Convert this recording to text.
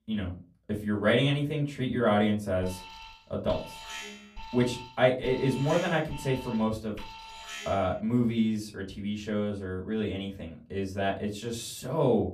you know if you're writing anything, treat your audience as adults, which I is more than I can say for most of uh, movies or TV shows or really anything. Is that it's just so